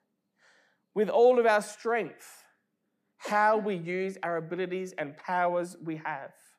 with all of our strength, how we use our abilities and powers we have,